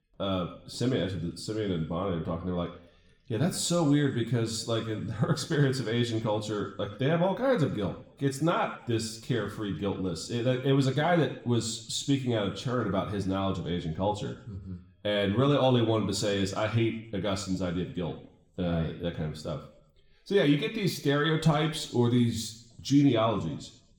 uh, Simeon, actually, the, Simeon and Bonnie, they were talking. They were like. Yeah, that's so weird because, like, in her experience of Asian culture, like, they have all kinds of guilt. It's not this carefree, guiltless. It, it was a guy that was speaking out of churn about his knowledge of Asian culture. Mm-hmm. And really, all he wanted to say is, I hate Augustine's idea of guilt, uh, right. that kind of stuff. So, yeah, you get these stereotypes or these genealogies